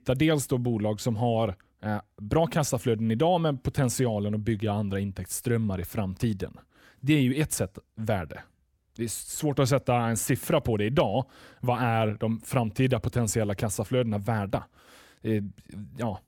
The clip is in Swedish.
dels då bolag som har eh, bra kassaflöden idag men potentialen att bygga andra intäktsströmmar i framtiden. Det är ju ett sätt värde. Det är svårt att sätta en siffra på det idag. Vad är de framtida potentiella kassaflödena värda? Eh, ja,